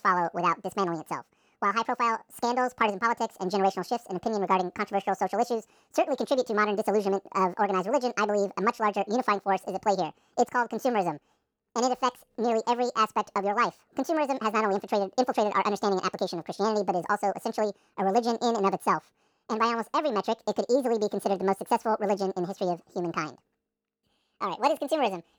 follow without dismantling itself? While high profile scandals, partisan politics, and generational shifts in opinion regarding controversial social issues certainly contribute to modern disillusionment of organized religion, I believe a much larger unifying force is at play here. It's called consumerism, and it affects nearly every aspect of your life consumerism has not only infiltrated infiltrated our understanding and application of Christianity but is also essentially a religion in and of itself and by almost every metric it could easily be considered the most successful religion in the history of humankind all right what is consumerism